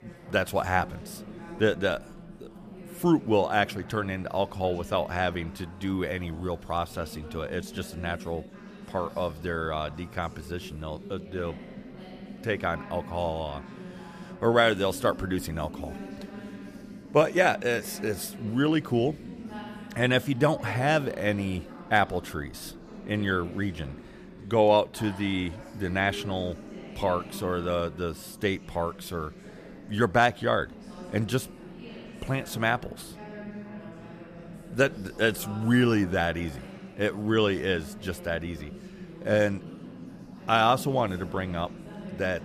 that's what happens the the fruit will actually turn into alcohol without having to do any real processing to it it's just a natural part of their uh, decomposition they'll uh, they'll take on alcohol uh, or rather they'll start producing alcohol but yeah it's it's really cool, and if you don't have any Apple trees in your region. Go out to the the national parks or the the state parks or your backyard and just plant some apples. That it's really that easy. It really is just that easy. And I also wanted to bring up that